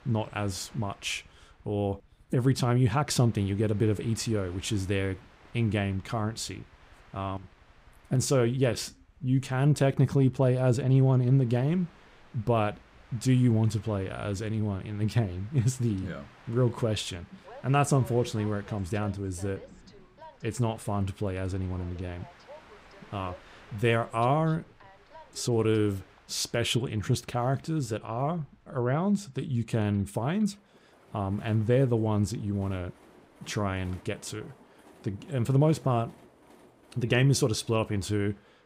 not as much. Or every time you hack something, you get a bit of ETO, which is their in game currency. Um, and so yes, you can technically play as anyone in the game. But do you want to play as anyone in the game? is the yeah. real question. And that's unfortunately where it comes down to is that it's not fun to play as anyone in the game. Uh, there are sort of special interest characters that are around that you can find, um, and they're the ones that you want to try and get to. The, and for the most part, the game is sort of split up into